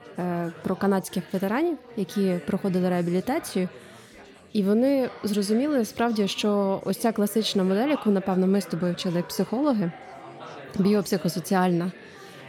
про канадських ветеранів, які проходили реабілітацію. І вони зрозуміли справді, що ось ця класична модель, яку напевно ми з тобою вчили як психологи, біопсихосоціальна,